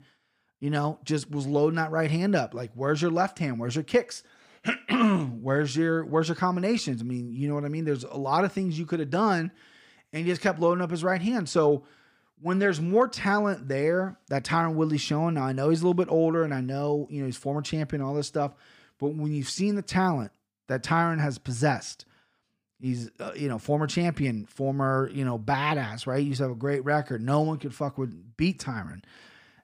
You know, just was loading that right hand up. Like, where's your left hand? Where's your kicks? where's your where's your combinations? I mean, you know what I mean. There's a lot of things you could have done, and he just kept loading up his right hand. So, when there's more talent there, that Tyron Woodley's showing. Now, I know he's a little bit older, and I know you know he's former champion, all this stuff. But when you've seen the talent that Tyron has possessed, he's uh, you know former champion, former you know badass, right? You have a great record. No one could fuck with beat Tyron